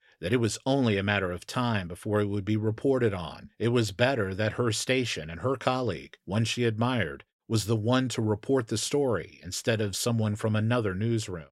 that it was only a matter of time before it would be reported on it was better that her station and her colleague one she admired. Was the one to report the story instead of someone from another newsroom.